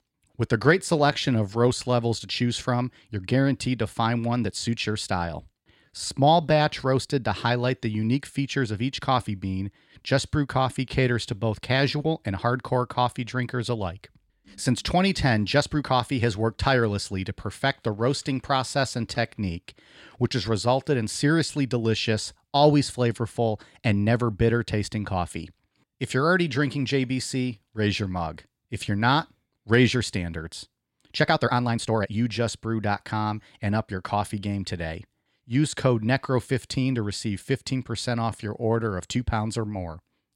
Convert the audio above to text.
With a great selection of roast levels to choose from, you're guaranteed to find one that suits your style. Small batch roasted to highlight the unique features of each coffee bean, Just Brew Coffee caters to both casual and hardcore coffee drinkers alike. Since 2010, Just Brew Coffee has worked tirelessly to perfect the roasting process and technique, which has resulted in seriously delicious, always flavorful, and never bitter tasting coffee. If you're already drinking JBC, raise your mug. If you're not, raise your standards. Check out their online store at ujustbrew.com and up your coffee game today. Use code NECRO15 to receive 15% off your order of two pounds or more.